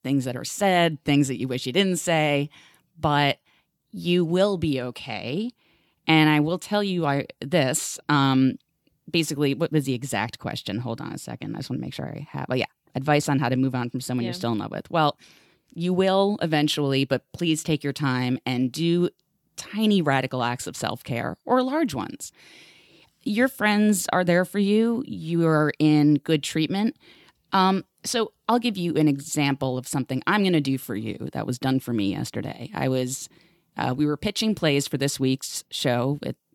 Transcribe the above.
Things that are said. Things that you wish you didn't say. But you will be okay. And I will tell you this. Um, basically, what was the exact question? Hold on a second. I just want to make sure I have. Oh yeah. Advice on how to move on from someone yeah. you're still in love with. Well, you will eventually, but please take your time and do tiny radical acts of self care or large ones. Your friends are there for you. You are in good treatment. Um, so I'll give you an example of something I'm going to do for you that was done for me yesterday. I was uh, we were pitching plays for this week's show at